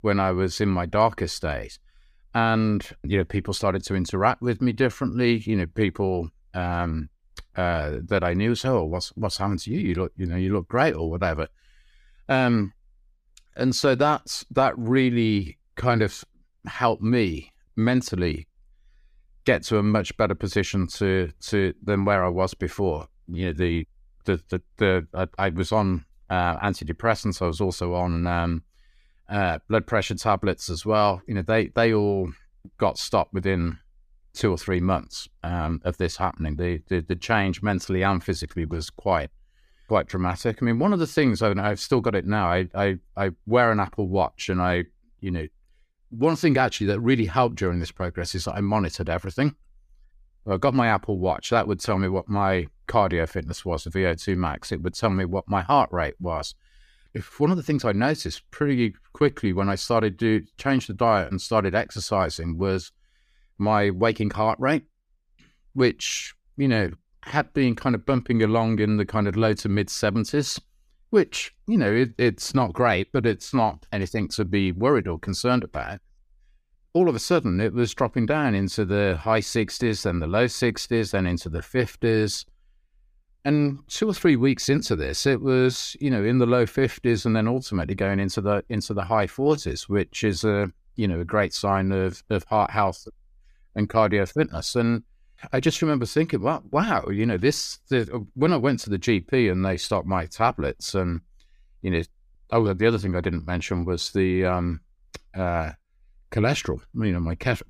when i was in my darkest days and you know people started to interact with me differently you know people um uh that i knew so oh, what's what's happened to you you look you know you look great or whatever um and so that's that really kind of helped me mentally get to a much better position to to than where i was before you know the the the, the I, I was on uh antidepressants i was also on um uh, blood pressure tablets as well. You know, they they all got stopped within two or three months um, of this happening. The, the the change mentally and physically was quite quite dramatic. I mean, one of the things and I've still got it now. I, I I wear an Apple Watch, and I you know, one thing actually that really helped during this progress is that I monitored everything. Well, I got my Apple Watch that would tell me what my cardio fitness was, the VO2 max. It would tell me what my heart rate was. If one of the things I noticed pretty quickly when I started to change the diet and started exercising was my waking heart rate, which, you know, had been kind of bumping along in the kind of low to mid 70s, which, you know, it, it's not great, but it's not anything to be worried or concerned about. All of a sudden it was dropping down into the high 60s and the low 60s then into the 50s. And two or three weeks into this, it was you know in the low fifties, and then ultimately going into the into the high forties, which is a you know a great sign of, of heart health and cardio fitness. And I just remember thinking, well, wow, you know this the, when I went to the GP and they stopped my tablets, and you know, oh the other thing I didn't mention was the um, uh, cholesterol. You know, my